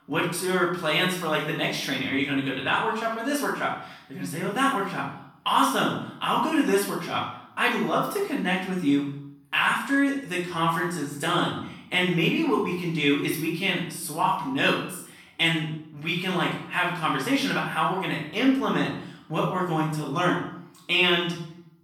What's your plans for like the next training? Are you going to go to that workshop or this workshop? They're going to say, Oh, that workshop. Awesome. I'll go to this workshop. I'd love to connect with you after the conference is done. And maybe what we can do is we can swap notes and we can like have a conversation about how we're going to implement what we're going to learn. And